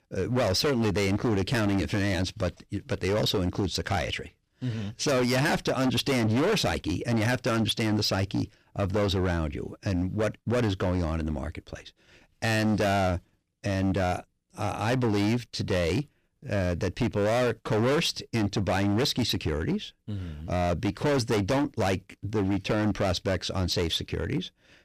uh, well, certainly they include accounting and finance, but, but they also include psychiatry. Mm-hmm. So you have to understand your psyche and you have to understand the psyche of those around you and what, what is going on in the marketplace. And, uh, and uh, I believe today, uh, that people are coerced into buying risky securities mm-hmm. uh, because they don't like the return prospects on safe securities,